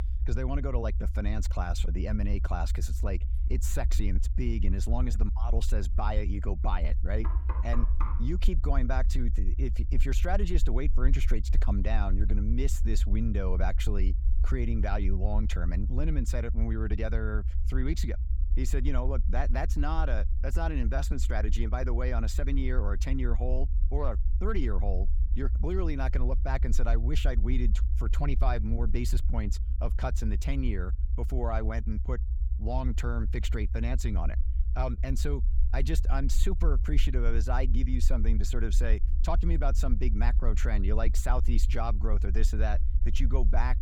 because they want to go to like the finance class or the m a class because it's like it's sexy and it's big and as long as the model says buy it you go buy it right and you keep going back to, to if, if your strategy is to wait for interest rates to come down you're going to miss this window of actually Creating value long term, and Lineman said it when we were together three weeks ago. He said, "You know, look that that's not a that's not an investment strategy." And by the way, on a seven year or a ten year hole or a thirty year hole, you're literally not going to look back and said, "I wish I'd waited for twenty five more basis points of cuts in the ten year before I went and put long term fixed rate financing on it." Um, and so. I just, I'm super appreciative of as I give you something to sort of say, talk to me about some big macro trend, you like Southeast job growth or this or that, that you go back